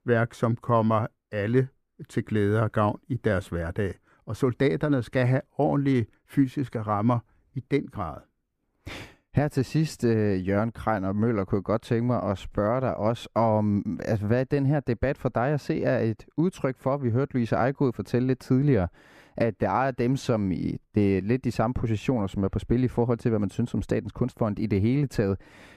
værk, som kommer alle til glæde og gavn i deres hverdag. Og soldaterne skal have ordentlige fysiske rammer i den grad. Her til sidst, Jørgen Kren og Møller, kunne jeg godt tænke mig at spørge dig også om, altså, hvad er den her debat for dig at se er et udtryk for, at vi hørte Louise Ejgod fortælle lidt tidligere, at der er dem, som i, det er lidt de samme positioner, som er på spil i forhold til, hvad man synes om Statens Kunstfond i det hele taget.